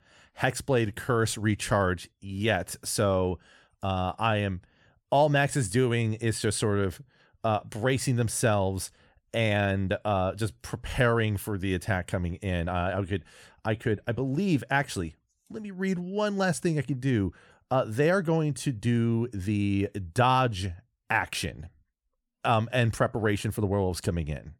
hexblade curse recharge yet. So, uh, I am all Max is doing is just sort of uh bracing themselves. And uh, just preparing for the attack coming in. Uh, I could, I could, I believe, actually, let me read one last thing I could do. Uh, they are going to do the dodge action um, and preparation for the werewolves coming in,